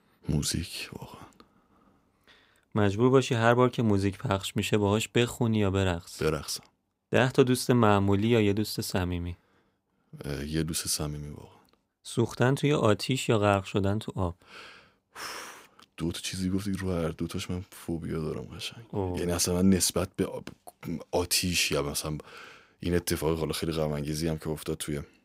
موزیک واقعا مجبور باشی هر بار که موزیک پخش میشه باهاش بخونی یا برقص برقصم ده تا دوست معمولی یا یه دوست صمیمی یه دوست صمیمی سوختن توی آتیش یا غرق شدن تو آب دو تا چیزی گفتی رو هر دو من فوبیا دارم قشنگ یعنی اصلا من نسبت به آتیش یا مثلا این اتفاق خیلی غم هم که افتاد توی اوه.